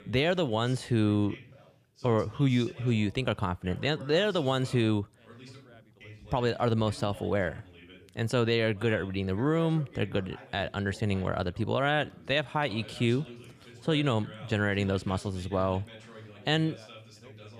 are the ones who, or who you who you think are confident—they are, they are the ones who probably are the most self-aware, and so they are good at reading the room. They're good at understanding where other people are at. They have high EQ, so you know, generating those muscles as well. And